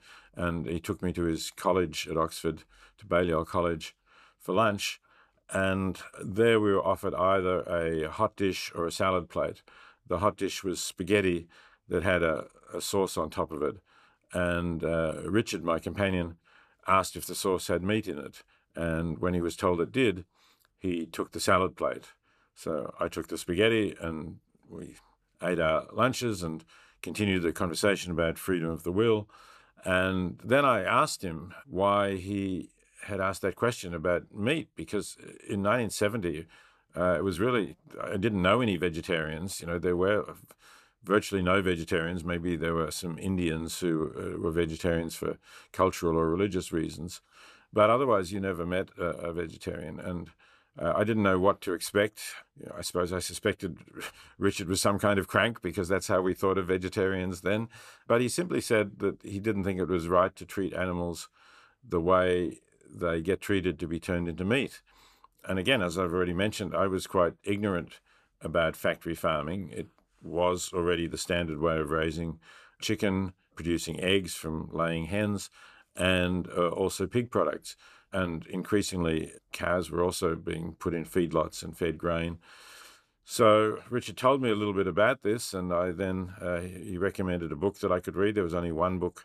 And he took me to his college at Oxford, to Balliol College, for lunch. And there we were offered either a hot dish or a salad plate. The hot dish was spaghetti that had a, a sauce on top of it. And uh, Richard, my companion, asked if the sauce had meat in it. And when he was told it did, he took the salad plate. So I took the spaghetti and we ate our lunches and continued the conversation about freedom of the will. And then I asked him why he. Had asked that question about meat because in 1970, uh, it was really, I didn't know any vegetarians. You know, there were virtually no vegetarians. Maybe there were some Indians who uh, were vegetarians for cultural or religious reasons, but otherwise, you never met a, a vegetarian. And uh, I didn't know what to expect. You know, I suppose I suspected Richard was some kind of crank because that's how we thought of vegetarians then. But he simply said that he didn't think it was right to treat animals the way. They get treated to be turned into meat, and again, as I've already mentioned, I was quite ignorant about factory farming. It was already the standard way of raising chicken, producing eggs from laying hens, and uh, also pig products. And increasingly, cows were also being put in feedlots and fed grain. So Richard told me a little bit about this, and I then uh, he recommended a book that I could read. There was only one book